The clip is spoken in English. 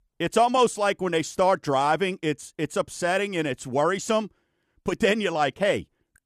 It's almost like when they start driving, it's it's upsetting and it's worrisome. But then you're like, hey,